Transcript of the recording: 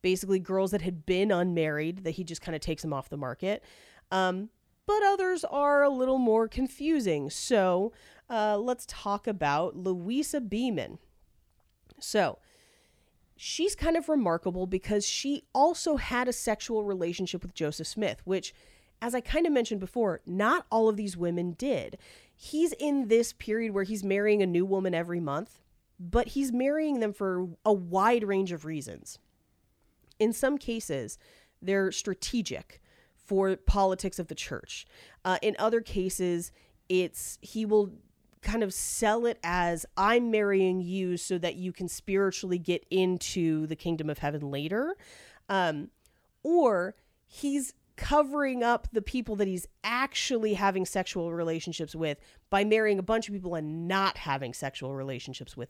Basically, girls that had been unmarried that he just kind of takes them off the market. Um, but others are a little more confusing. So uh, let's talk about Louisa Beeman. So she's kind of remarkable because she also had a sexual relationship with Joseph Smith, which, as I kind of mentioned before, not all of these women did. He's in this period where he's marrying a new woman every month, but he's marrying them for a wide range of reasons. In some cases, they're strategic for politics of the church. Uh, in other cases, it's he will kind of sell it as I'm marrying you so that you can spiritually get into the kingdom of heaven later, um, or he's. Covering up the people that he's actually having sexual relationships with by marrying a bunch of people and not having sexual relationships